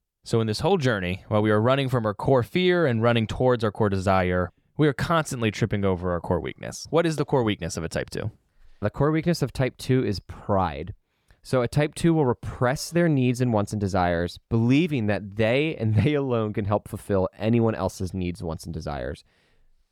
So in this whole journey, while we are running from our core fear and running towards our core desire. We are constantly tripping over our core weakness. What is the core weakness of a type 2? The core weakness of type 2 is pride. So, a type 2 will repress their needs and wants and desires, believing that they and they alone can help fulfill anyone else's needs, wants, and desires.